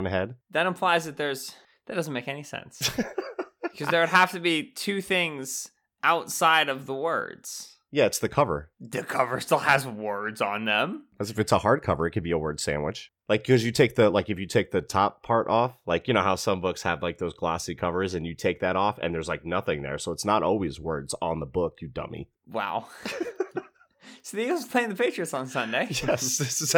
head. That implies that there's that doesn't make any sense because there would have to be two things outside of the words yeah it's the cover the cover still has words on them as if it's a hardcover it could be a word sandwich like because you take the like if you take the top part off like you know how some books have like those glossy covers and you take that off and there's like nothing there so it's not always words on the book you dummy wow so the eagles are playing the patriots on sunday yes this is